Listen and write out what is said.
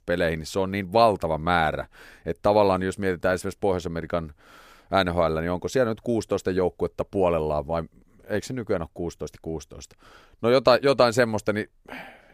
niin se on niin valtava määrä. Että tavallaan jos mietitään esimerkiksi Pohjois-Amerikan NHL, niin onko siellä nyt 16 joukkuetta puolellaan vai eikö se nykyään ole 16, 16? No jotain, jotain semmoista, niin